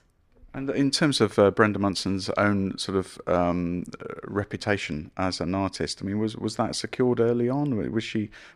And in terms of uh, Brenda Munson's own sort of um, reputation as an artist, I mean, was was that secured early on? Was she